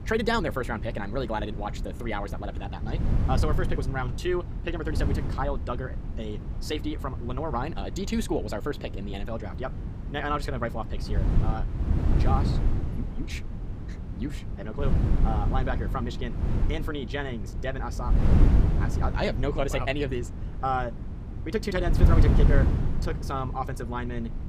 traded down their first round pick and i'm really glad i didn't watch the three hours that led up to that that night uh, so our first pick was in round two pick number 37 we took kyle dugger a safety from lenore ryan a uh, d2 school was our first pick in the nfl draft yep and i'm just gonna rifle off picks here uh, josh yuch U- Youch, i have no clue uh, linebacker from michigan Anthony Jennings, Devin Asa Asi- I have no clue how to say wow. any of these. Uh, we took two tight ends, fifth round, we took a kicker, took some offensive linemen,